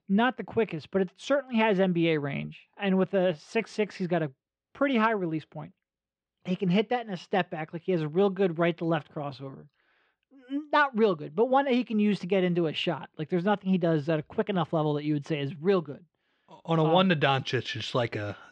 not the quickest, but it certainly has NBA range. And with a 6-6, he's got a pretty high release point. He can hit that in a step back, like he has a real good right-to-left crossover. Not real good, but one that he can use to get into a shot. Like there's nothing he does at a quick enough level that you would say is real good. On a um, one to Doncic, it's like a,